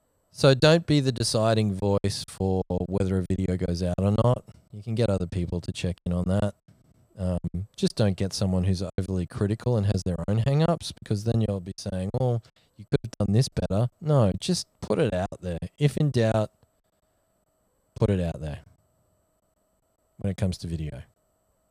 So don't be the deciding voice for whether a video goes out or not. You can get other people to check in on that. Um, just don't get someone who's overly critical and has their own hang ups because then you'll be saying, Oh, you could have done this better. No, just put it out there. If in doubt, put it out there when it comes to video.